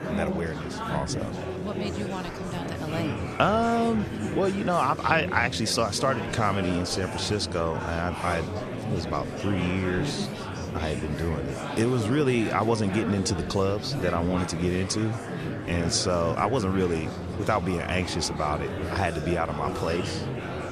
and that awareness also. What made you want to come down to L.A.? Um, well, you know, I, I actually saw I started comedy in San Francisco, and I, I, I think it was about three years I had been doing it. It was really I wasn't getting into the clubs that I wanted to get into, mm-hmm. and so I wasn't really. Without being anxious about it, I had to be out of my place,